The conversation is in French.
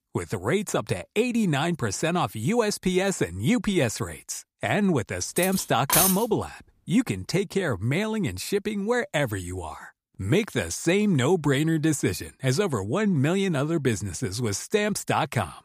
with rates up to 89% off USPS and UPS rates. And with the Stamps.com mobile app, you can take care of mailing and shipping wherever you are. Make the same no brainer decision as over 1 million other businesses with Stamps.com.